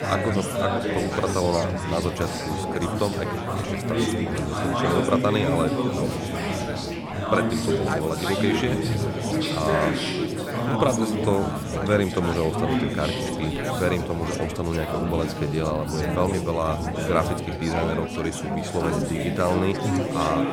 Ako sa, ako sa to upratalo na, na začiatku s kryptom, aj keď ešte stále, podľa mňa, nie sme úplne uprataní, ale, ale predtým to bolo oveľa divokejšie. Mm-hmm. Upratuje sa to, verím tomu, že ostanú tie kartičky, verím tomu, že ostanú nejaké umelecké diela, lebo je veľmi veľa grafických dizajnerov, ktorí sú vyslovene digitálni mm-hmm. a